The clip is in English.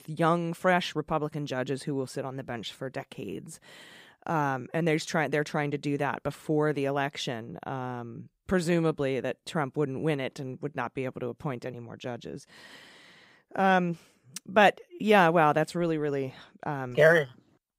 young, fresh Republican judges who will sit on the bench for decades. Um, and they're trying they're trying to do that before the election, um, presumably that Trump wouldn't win it and would not be able to appoint any more judges. Um, but yeah wow well, that's really really um,